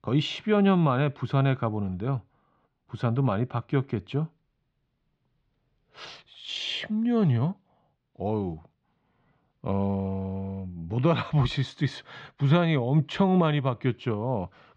거의 10여 년 만에 부산에 가보는데요. 부산도 많이 바뀌었겠죠? 10년이요? 어우, 어, 못 알아보실 수도 있어. 부산이 엄청 많이 바뀌었죠.